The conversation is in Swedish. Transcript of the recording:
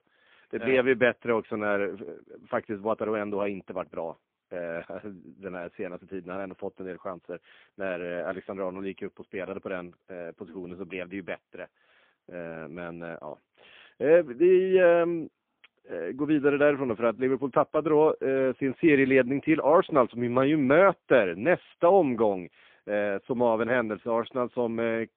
Det eh... blev ju bättre också när, faktiskt Wata ändå har inte varit bra eh, den här senaste tiden, han har ändå fått en del chanser När Alexander Arnold gick upp och spelade på den eh, positionen så blev det ju bättre eh, Men eh, ja, vi eh, gå vidare därifrån då, för att Liverpool tappade då eh, sin serieledning till Arsenal som man ju möter nästa omgång eh, som av en händelse. Arsenal som